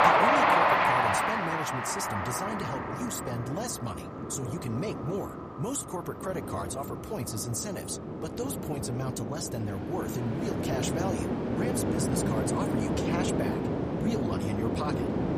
the only corporate card and spend management system designed to help you spend less money so you can make more most corporate credit cards offer points as incentives but those points amount to less than their worth in real cash value ramp's business cards offer you cash back real money in your pocket